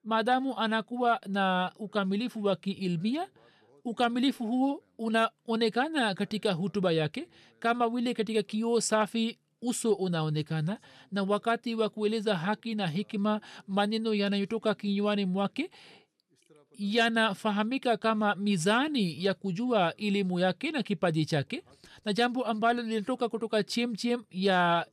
madamu anakuwa na ukamilifu wa kiilmia ukamilifu huo unaonekana katika hutuba yake kama wile katika kio safi uso unaonekana na wakati wa kueleza haki na hikima maneno yanayotoka kinywani mwake yanafahamika kama mizani ya kujua elimu yake na kipadi chake na jambo ambalo linatoka kutoka chemchem ya